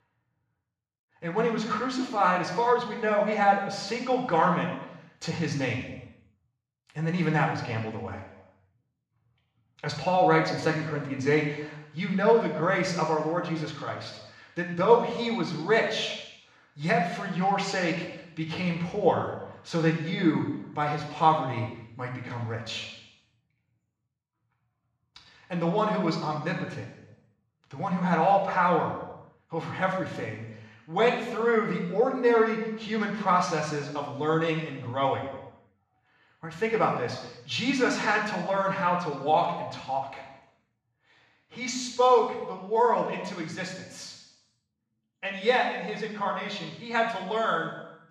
and when he was crucified as far as we know he had a single garment to his name and then even that was gambled away as paul writes in 2 corinthians 8 you know the grace of our Lord Jesus Christ, that though he was rich, yet for your sake became poor, so that you by his poverty might become rich. And the one who was omnipotent, the one who had all power over everything, went through the ordinary human processes of learning and growing. Right, think about this Jesus had to learn how to walk and talk. He spoke the world into existence. And yet in his incarnation he had to learn